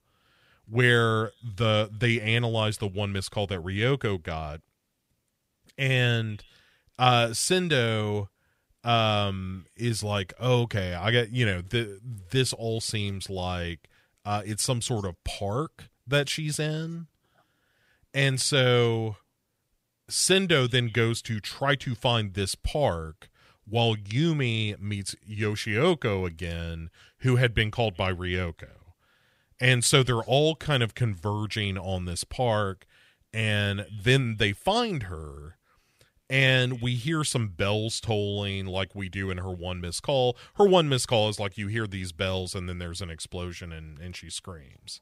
where the they analyze the one miss call that Ryoko got. And uh, Sendo um, is like, oh, "Okay, I got you know th- this all seems like uh, it's some sort of park that she's in." And so Sendo then goes to try to find this park. While Yumi meets Yoshioko again, who had been called by Ryoko. And so they're all kind of converging on this park, and then they find her, and we hear some bells tolling like we do in her one miss call. Her one miss call is like you hear these bells and then there's an explosion and, and she screams.